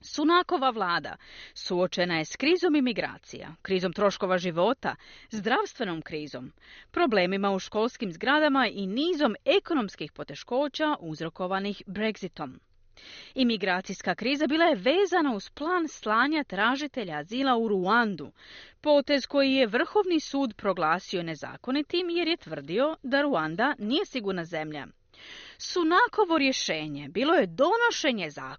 Sunakova vlada suočena je s krizom imigracija, krizom troškova života, zdravstvenom krizom, problemima u školskim zgradama i nizom ekonomskih poteškoća uzrokovanih Brexitom. Imigracijska kriza bila je vezana uz plan slanja tražitelja azila u Ruandu, potez koji je Vrhovni sud proglasio nezakonitim jer je tvrdio da Ruanda nije sigurna zemlja Rješenje, je